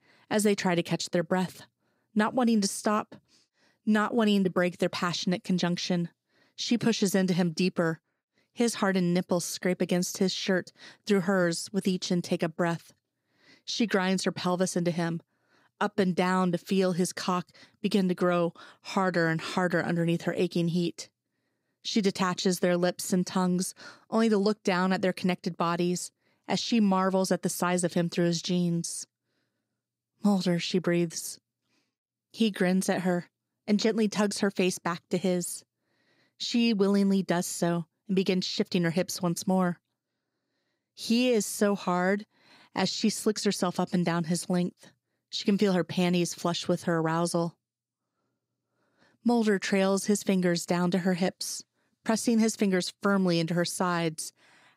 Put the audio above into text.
as they try to catch their breath, not wanting to stop, not wanting to break their passionate conjunction. She pushes into him deeper. His hardened nipples scrape against his shirt through hers with each intake of breath. She grinds her pelvis into him, up and down, to feel his cock begin to grow harder and harder underneath her aching heat. She detaches their lips and tongues, only to look down at their connected bodies as she marvels at the size of him through his jeans. Mulder, she breathes. He grins at her and gently tugs her face back to his. She willingly does so and begins shifting her hips once more. He is so hard. As she slicks herself up and down his length, she can feel her panties flush with her arousal. Mulder trails his fingers down to her hips, pressing his fingers firmly into her sides